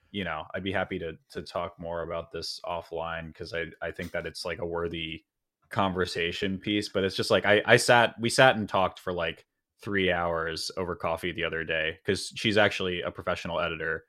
you know, I'd be happy to, to talk more about this offline because I, I think that it's like a worthy conversation piece. But it's just like I I sat we sat and talked for like three hours over coffee the other day because she's actually a professional editor,